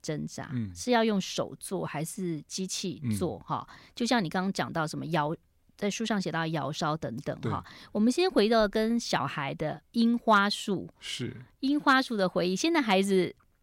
挣扎，嗯、是要用手做还是机器做？哈、嗯哦，就像你刚刚讲到什么窑，在书上写到窑烧等等哈、哦。我们先回到跟小孩的樱花树，是樱花树的回忆。现在孩子